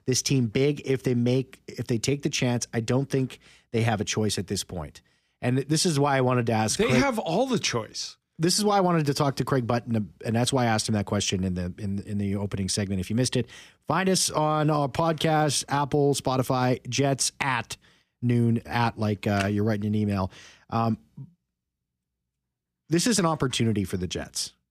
this team big if they make if they take the chance i don't think they have a choice at this point and this is why i wanted to ask they craig, have all the choice this is why i wanted to talk to craig button and that's why i asked him that question in the in, in the opening segment if you missed it find us on our podcast apple spotify jets at noon at like uh, you're writing an email um, this is an opportunity for the jets